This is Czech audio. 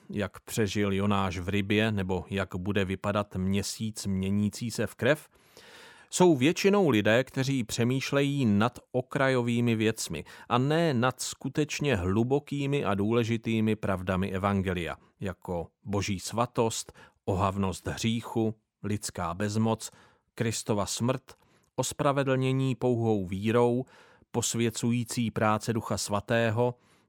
jak přežil Jonáš v Rybě, nebo jak bude vypadat měsíc měnící se v krev, jsou většinou lidé, kteří přemýšlejí nad okrajovými věcmi a ne nad skutečně hlubokými a důležitými pravdami evangelia, jako Boží svatost, ohavnost hříchu lidská bezmoc, Kristova smrt, ospravedlnění pouhou vírou, posvěcující práce ducha svatého,